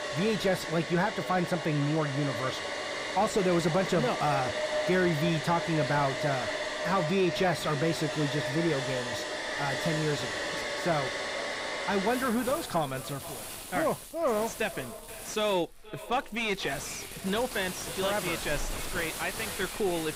vhs like you have to find something more universal also there was a bunch of no. uh, gary vee talking about uh, how vhs are basically just video games uh, 10 years ago so I wonder who those comments are for. Huh. Right. Stefan, so fuck VHS. No offense, if you Never. like VHS, it's great. I think they're cool if